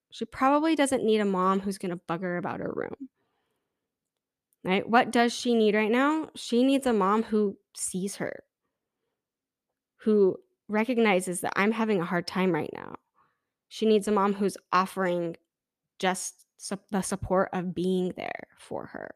she probably doesn't need a mom who's going to bugger about her room right what does she need right now she needs a mom who sees her who Recognizes that I'm having a hard time right now. She needs a mom who's offering just su- the support of being there for her.